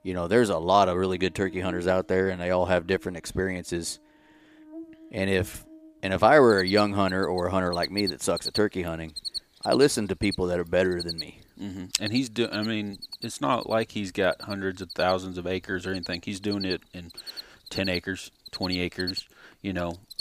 you know there's a lot of really good turkey hunters out there and they all have different experiences and if and if i were a young hunter or a hunter like me that sucks at turkey hunting i listen to people that are better than me mm-hmm. and he's doing i mean it's not like he's got hundreds of thousands of acres or anything. He's doing it in 10 acres, 20 acres. You know,